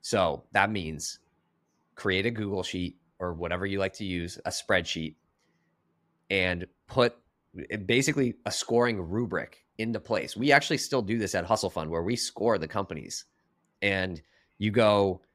so that means create a google sheet or whatever you like to use a spreadsheet and put basically a scoring rubric into place we actually still do this at hustle fund where we score the companies and you go